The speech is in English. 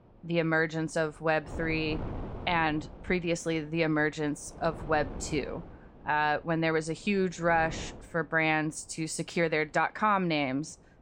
The emergence of Web three, and previously the emergence of Web two, uh, when there was a huge rush for brands to secure their .dot com names,